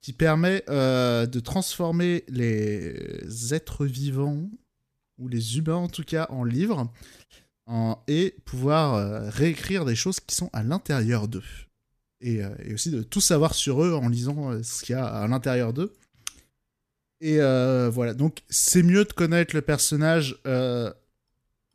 qui permet euh, de transformer les êtres vivants, ou les humains en tout cas, en livres, en, et pouvoir euh, réécrire des choses qui sont à l'intérieur d'eux. Et, euh, et aussi de tout savoir sur eux en lisant euh, ce qu'il y a à l'intérieur d'eux. Et euh, voilà, donc c'est mieux de connaître le personnage. Euh,